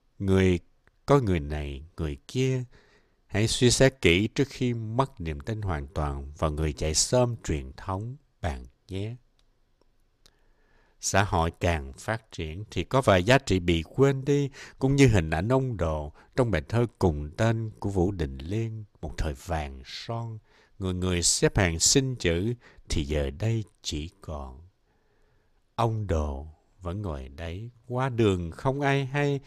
người có người này người kia Hãy suy xét kỹ trước khi mất niềm tin hoàn toàn vào người chạy sơm truyền thống bạn nhé. Xã hội càng phát triển thì có vài giá trị bị quên đi cũng như hình ảnh ông Đồ trong bài thơ cùng tên của Vũ Đình Liên một thời vàng son người người xếp hàng xin chữ thì giờ đây chỉ còn ông Đồ vẫn ngồi đấy qua đường không ai hay